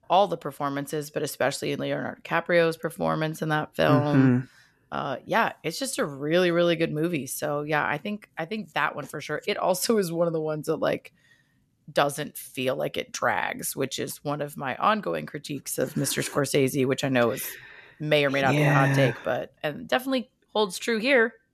all the performances, but especially in Leonardo DiCaprio's performance in that film. Mm-hmm. Uh, yeah, it's just a really really good movie. So yeah, I think I think that one for sure. It also is one of the ones that like doesn't feel like it drags, which is one of my ongoing critiques of Mr. Scorsese, which I know is may or may not yeah. be a hot take, but and definitely holds true here.